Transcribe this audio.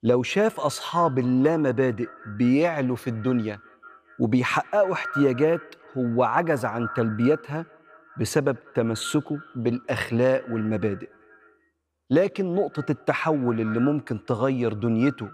لو شاف أصحاب اللا مبادئ بيعلوا في الدنيا، وبيحققوا احتياجات هو عجز عن تلبيتها. بسبب تمسكه بالأخلاق والمبادئ لكن نقطة التحول اللي ممكن تغير دنيته